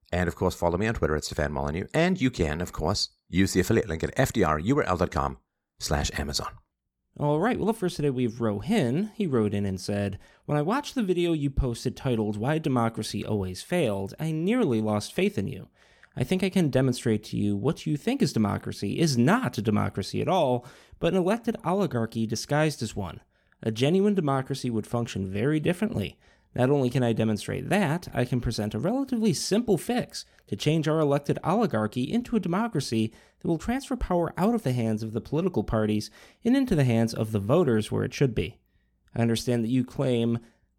And of course, follow me on Twitter at Stefan Molyneux. And you can, of course, use the affiliate link at fdrurl.com. Slash Amazon. All right, well, first today we have Rohin. He wrote in and said, When I watched the video you posted titled Why Democracy Always Failed, I nearly lost faith in you. I think I can demonstrate to you what you think is democracy is not a democracy at all, but an elected oligarchy disguised as one. A genuine democracy would function very differently. Not only can I demonstrate that, I can present a relatively simple fix to change our elected oligarchy into a democracy that will transfer power out of the hands of the political parties and into the hands of the voters where it should be. I understand that you claim